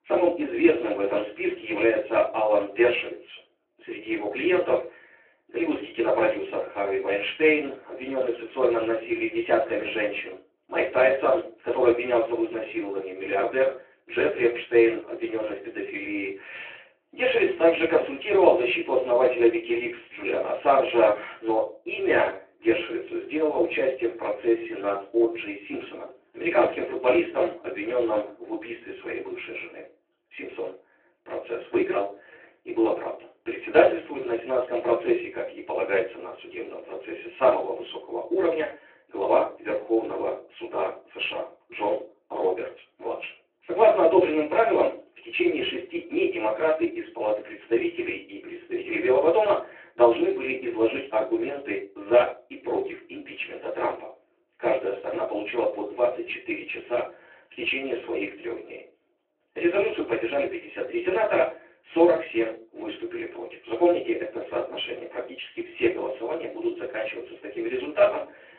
Самым известным в этом списке является Алан Дершевиц. Среди его клиентов – голливудский кинопродюсер Харви Вайнштейн, обвиненный в сексуальном насилии десятками женщин, Майк Тайсон, который обвинялся в изнасиловании, миллиардер, Джеффри Эпштейн, обвиненный в педофилии. Дешевиц также консультировал защиту основателя WikiLeaks Джулиана Санжа. Но имя Дершевицу сделало участие в процессе над О.Джей Симпсоном, американским футболистом, обвиненным в убийстве своей бывшей жены. Симпсон процесс выиграл, и было правда. Председательствует на сенатском процессе, как и полагается на судебном процессе, самого высокого уровня глава Верховного суда США Джон Робертс-младший. Согласно одобренным правилам, в течение шести дней демократы из Палаты представителей и представители Белого дома должны были изложить аргументы за и против импичмента Трампа. Каждая сторона получила по 24 часа в течение своих трех дней. Резолюцию поддержали 53 сенатора, 47 выступили против. Запомните это соотношение. Практически все голосования будут заканчиваться с таким результатом.